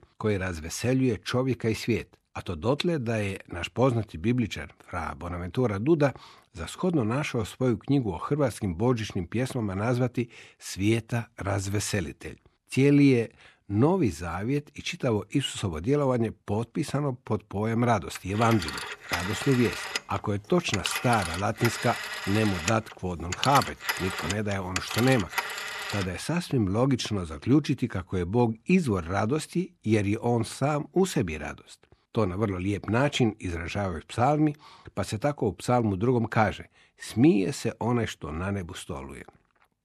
koji razveseljuje čovjeka i svijet. A to dotle da je naš poznati bibličar Fra Bonaventura Duda zashodno našao svoju knjigu o hrvatskim božićnim pjesmama nazvati Svijeta razveselitelj. Cijeli je Novi zavjet i čitavo Isusovo djelovanje potpisano pod pojem radosti, evanđelje, radosnu vijest. Ako je točna stara latinska nemo dat quod non habet, nitko ne daje ono što nema, tada je sasvim logično zaključiti kako je Bog izvor radosti jer je On sam u sebi radost. To na vrlo lijep način izražavaju u psalmi, pa se tako u psalmu drugom kaže smije se onaj što na nebu stoluje.